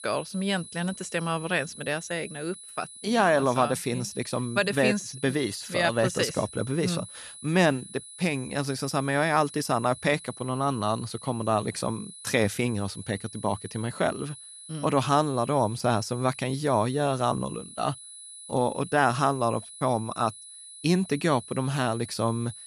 som egentligen inte stämmer överens med deras egna uppfattningar. Ja, eller vad det, alltså, finns, liksom, vad det be- finns bevis för, ja, vetenskapliga ja, bevis. För. Mm. Men, det, alltså, liksom så här, men jag är alltid såhär, när jag pekar på någon annan så kommer det här, liksom, tre fingrar som pekar tillbaka till mig själv. Mm. Och då handlar det om, så här, så vad kan jag göra annorlunda? Och, och där handlar det om att inte gå på de här liksom